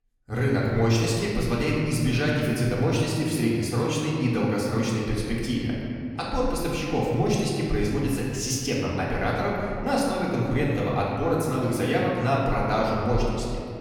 Рынок мощности позволяет избежать дефицита мощности в среднесрочной и долгосрочной перспективе. Отбор поставщиков мощности производится системным оператором на основе конкурентного отбора ценовых заявок на продажу мощности